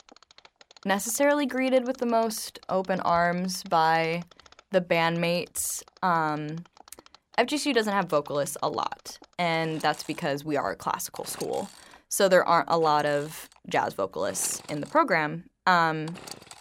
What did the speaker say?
necessarily greeted with the most open arms by the bandmates um, FGCU doesn't have vocalists a lot, and that's because we are a classical school. So there aren't a lot of jazz vocalists in the program. Um,